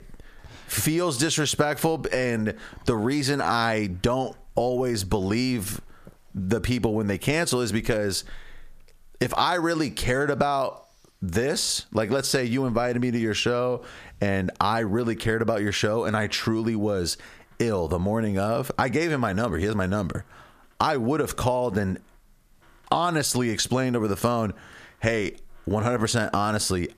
Feels disrespectful, and the reason I don't always believe the people when they cancel is because if I really cared about this, like let's say you invited me to your show and I really cared about your show, and I truly was ill the morning of, I gave him my number, he has my number. I would have called and honestly explained over the phone, Hey, 100% honestly,